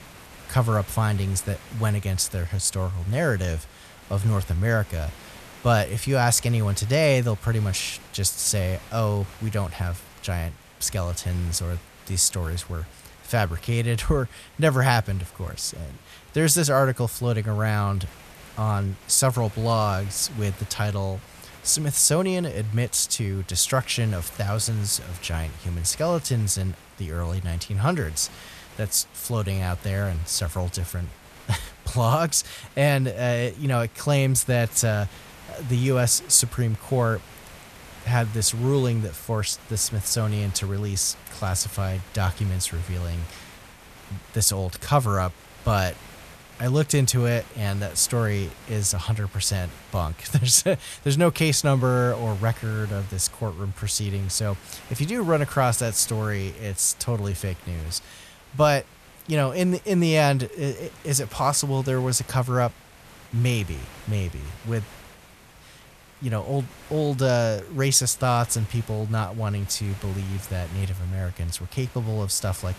cover up findings that went against their historical narrative of North America. But if you ask anyone today, they'll pretty much just say, oh, we don't have giant skeletons, or these stories were fabricated or never happened, of course. And there's this article floating around on several blogs with the title, Smithsonian Admits to Destruction of Thousands of Giant Human Skeletons in the Early 1900s. That's floating out there in several different blogs. And, uh, you know, it claims that. Uh, the U.S. Supreme Court had this ruling that forced the Smithsonian to release classified documents revealing this old cover-up. But I looked into it, and that story is hundred percent bunk. There's there's no case number or record of this courtroom proceeding. So if you do run across that story, it's totally fake news. But you know, in in the end, is it possible there was a cover-up? Maybe, maybe with you know old old uh, racist thoughts and people not wanting to believe that native americans were capable of stuff